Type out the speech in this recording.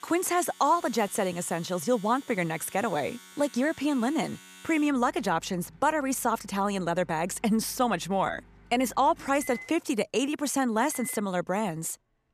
Quince has all the jet-setting essentials you'll want for your next getaway, like European linen, premium luggage options, buttery soft Italian leather bags, and so much more. And is all priced at fifty to eighty percent less than similar brands.